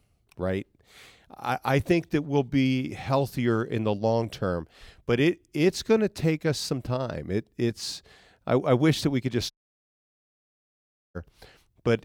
right i, I think that we'll be healthier in the long term but it, it's going to take us some time it, it's I, I wish that we could just there but